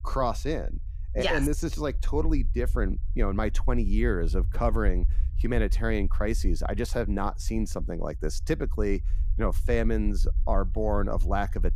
cross in. Yes. And this is just like totally different. You know, in my 20 years of covering humanitarian crises, I just have not seen something like this. Typically, you know, famines are born of lack of